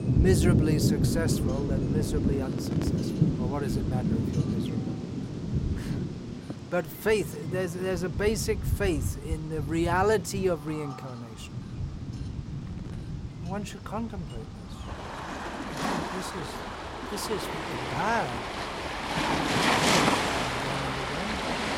Miserably successful and miserably unsuccessful, well what does it matter if you 're miserable but faith there's there's a basic faith in the reality of reincarnation, one should contemplate this and think this is this is very bad i don't want to be born again and again.